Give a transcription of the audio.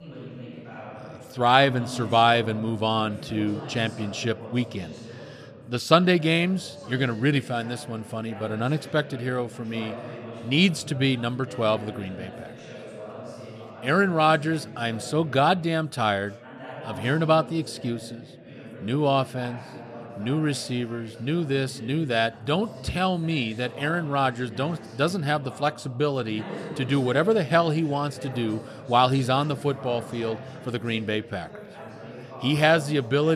thrive and survive and move on to championship weekend. The Sunday games, you're going to really find this one funny, but an unexpected hero for me needs to be number 12 of the Green Bay Packers. Aaron Rodgers, I'm so goddamn tired of hearing about the excuses new offense, new receivers, new this, new that. Don't tell me that Aaron Rodgers don't, doesn't have the flexibility to do whatever the hell he wants to do while he's on the football field for the Green Bay Packers. He has the